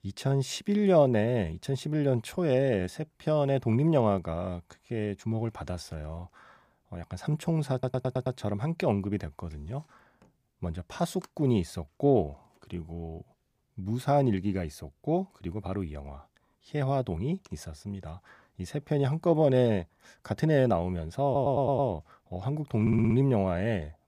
2011년에 2011년 초에 세 편의 독립 영화가 크게 주목을 받았어요. 약간 삼총사처럼 함께 언급이 됐거든요. 먼저 파수꾼이 있었고, 그리고 무사한 일기가 있었고, 그리고 바로 이 영화 해화동이 있었습니다. 이세 편이 한꺼번에 같은 해에 나오면서 어, 한국 독립 영화의